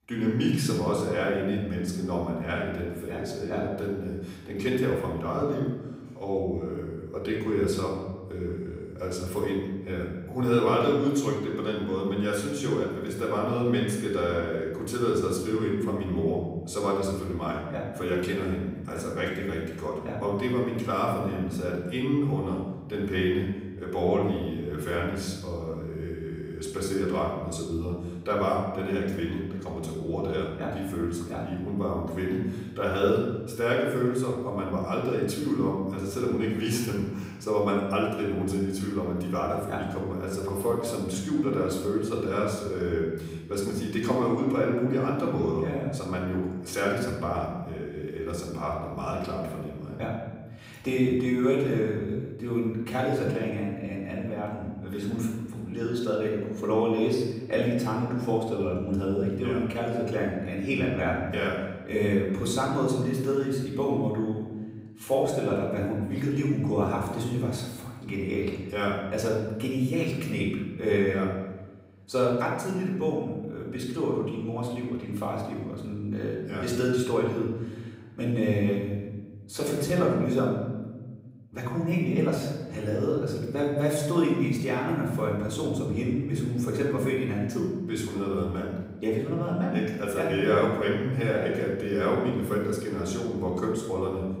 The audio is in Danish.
dynamik, som også er inde i et menneske, når man er i den fase, ja. Ja. Ikke? At den, øh, den kendte jeg jo fra mit eget liv. Og, øh, og det kunne jeg så øh, altså få ind her. Hun havde jo aldrig udtrykt det på den måde, men jeg synes jo, at hvis der var noget menneske, der kunne tillade sig at skrive inden fra min mor, så var det selvfølgelig mig. Ja. For jeg kender hende altså ja. rigtig, rigtig godt. Ja. Og det var min klare fornemmelse, at inden under den pæne, borgerlige fernis og, øh, og så osv., der var den her kvinde, der kommer til ord der ja. med de følelser, fordi ja. hun var jo en kvinde, der havde stærke følelser, og man var aldrig i tvivl om, altså selvom hun ikke viste dem, så var man aldrig nogensinde i tvivl om, at de var der, fordi ja. kom, altså for folk, som skjuler deres følelser, deres, øh, hvad skal man sige, det kommer jo ud på alle mulige andre måder, ja, ja. som man jo særligt som barn øh, eller som partner meget klart fornemmer, ikke? Ja. Det, det, er jo et, det er jo en kærlighedserklæring af en, af en anden verden, hvis hun levede stadigvæk og kunne få lov at læse alle de tanker, du forestiller dig, hun havde. Ikke? Det er jo ja. en kærlighedserklæring af en helt anden verden. Ja. Øh, på samme måde som det sted i, i bogen, hvor du forestiller dig, hvad hun, hvilket liv hun kunne have haft, det synes jeg var så fucking genialt. Ja. Altså, genialt knæb. Øh, ja. Så ret tidligt i bogen øh, beskriver du din mors liv og din fars liv og sådan øh, ja. det sted, de står i livet. Men... Øh, så fortæller du ligesom, hvad kunne hun egentlig ellers have lavet? Altså, hvad, hvad stod egentlig i stjernerne for en person som hende, hvis hun for eksempel var født i en anden tid? Hvis hun havde været en mand? Ja, hvis hun havde været en mand. Ikke? Altså, ja. Det er jo pointen her, ja. ikke? at det er jo mine forældres generation, hvor kønsrollerne,